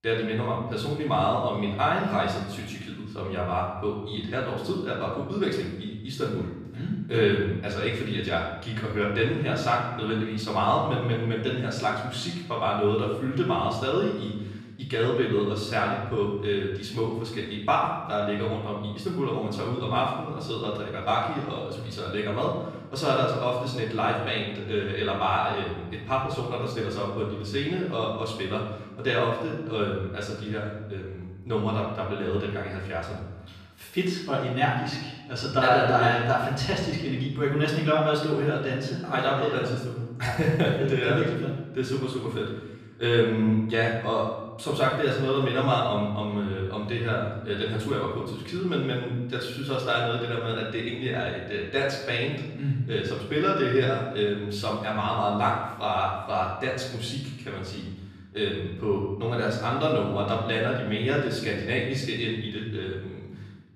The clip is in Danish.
det er, det minder mig personligt meget om min egen rejse til Tyrkiet, som jeg var på i et halvt års tid, der var på udveksling i Istanbul. Mm. Øhm, altså ikke fordi, at jeg gik og hørte den her sang nødvendigvis så meget, men, men, men den her slags musik var bare noget, der fyldte meget stadig i i gadebilledet, og særligt på øh, de små forskellige bar, der ligger rundt om i Istanbul, og hvor man tager ud om aftenen, og sidder og drikker raki og spiser mm. lækker mad. Og så er der så altså ofte sådan et liveband, øh, eller bare øh, et par personer, der stiller sig op på en lille scene og, og spiller. Og det er ofte, øh, altså de her øh, numre, der, der blev lavet dengang i 70'erne. Fedt og energisk. Altså, der, ja, det er, det, der, er, der er fantastisk energi på. Jeg kunne næsten ikke lade være med at stå her og danse. Altså, Ej, der er blevet danset i Det er virkelig fedt. Det er super, super fedt. Øhm, ja, og som sagt det er så altså noget der minder mig om, om, øh, om det her øh, den her tur jeg var på til Tyskland, men men jeg synes også der er noget i det der med at det egentlig er et øh, dansk band mm-hmm. øh, som spiller det her øh, som er meget meget langt fra fra dansk musik kan man sige. Øh, på nogle af deres andre numre, der blander de mere det skandinaviske ind i det. Øh,